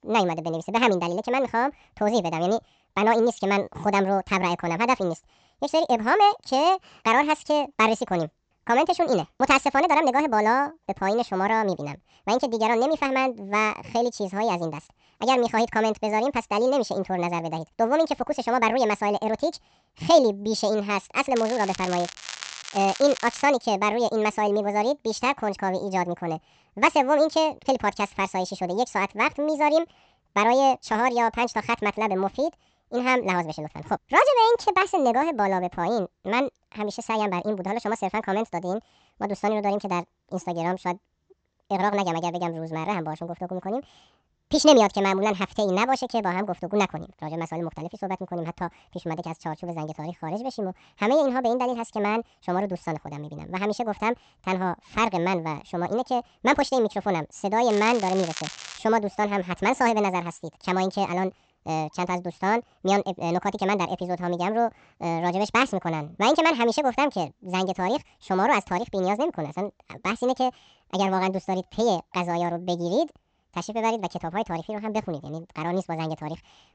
نیومده بنویسه به همین دلیله که من میخوام توضیح بدم یعنی بنا این نیست که من خودم رو تبرعه کنم هدف این نیست یک سری ابهامه که قرار هست که بررسی کنیم کامنتشون اینه متاسفانه دارم نگاه بالا به پایین شما را میبینم و اینکه دیگران نمیفهمند و خیلی چیزهایی از این دست اگر میخواهید کامنت بذاریم پس دلیل نمیشه اینطور نظر بدهید دوم اینکه فکوس شما بر روی مسائل اروتیک خیلی بیش این هست اصل موضوع را بفرمایید این آکسانی که بر روی این مسائل میگذارید بیشتر کنجکاوی ایجاد میکنه و سوم اینکه خیلی پادکست فرسایشی شده یک ساعت وقت میذاریم برای چهار یا پنج تا خط مطلب مفید این هم لحاظ بشه لطفا خب راجع به این که بحث نگاه بالا به پایین من همیشه سعیم بر این بود حالا شما صرفا کامنت دادین ما دوستانی رو داریم که در اینستاگرام شاید اقراق نگم اگر بگم روزمره هم باشون گفتگو میکنیم پیش نمیاد که معمولا هفته ای نباشه که با هم گفتگو نکنیم راجع مسائل مختلفی صحبت میکنیم حتی پیش اومده که از چارچوب زنگ تاریخ خارج بشیم و همه اینها به این دلیل هست که من شما رو دوستان خودم میبینم و همیشه گفتم تنها فرق من و شما اینه که من پشت این میکروفونم صدای من داره میرسه شما دوستان هم حتما صاحب نظر هستید کما اینکه الان چند تا از دوستان میان نکاتی که من در اپیزود ها میگم رو راجبش بحث میکنن و اینکه من همیشه گفتم که زنگ تاریخ شما رو از تاریخ بینیاز نیاز نمیکنه اصلا بحث اینه که اگر واقعا دوست دارید پی قضایی رو بگیرید تشریف ببرید و کتاب های تاریخی رو هم بخونید یعنی قرار نیست با زنگ تاریخ